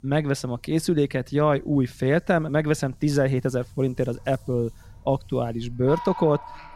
megveszem a készüléket, jaj, új féltem, megveszem 17 ezer forintért az Apple aktuális bőrtokot,